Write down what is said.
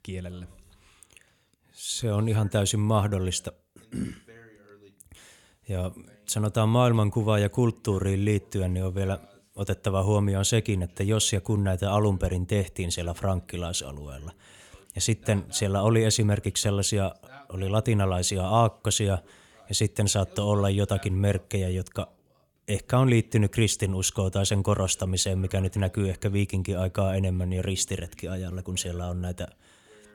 kielelle. Se on ihan täysin mahdollista. Ja sanotaan maailmankuvaan ja kulttuuriin liittyen, niin on vielä otettava huomioon sekin, että jos ja kun näitä alun perin tehtiin siellä frankkilaisalueella. Ja sitten siellä oli esimerkiksi sellaisia, oli latinalaisia aakkosia, ja sitten saattoi olla jotakin merkkejä, jotka ehkä on liittynyt kristinuskoon tai sen korostamiseen, mikä nyt näkyy ehkä viikinkin aikaa enemmän ja ristiretki kun siellä on näitä